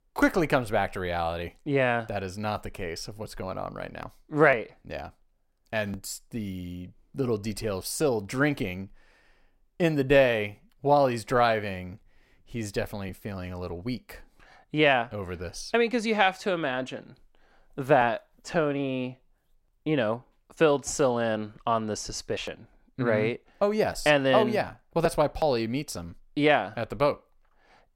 Quickly comes back to reality. Yeah, that is not the case of what's going on right now. Right. Yeah, and the little detail of Syl drinking in the day while he's driving, he's definitely feeling a little weak. Yeah, over this. I mean, because you have to imagine that Tony, you know. Filled Sill in on the suspicion, mm-hmm. right? Oh yes. And then. Oh yeah. Well, that's why Polly meets him. Yeah. At the boat,